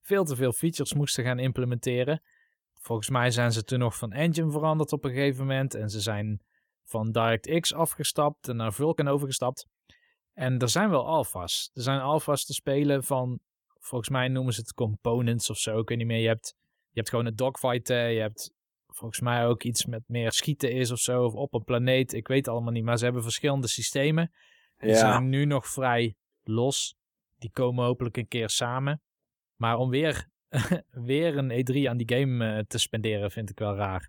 veel te veel features moesten gaan implementeren. Volgens mij zijn ze toen nog van Engine veranderd op een gegeven moment. En ze zijn van DirectX afgestapt en naar Vulkan overgestapt. En er zijn wel alfas. Er zijn alfas te spelen van... Volgens mij noemen ze het components of zo. Ik weet niet meer. Je, hebt, je hebt gewoon het dogfighten. Je hebt volgens mij ook iets met meer schieten is of zo. Of op een planeet. Ik weet het allemaal niet. Maar ze hebben verschillende systemen. Die ja. zijn nu nog vrij los. Die komen hopelijk een keer samen. Maar om weer weer een E3 aan die game te spenderen... vind ik wel raar.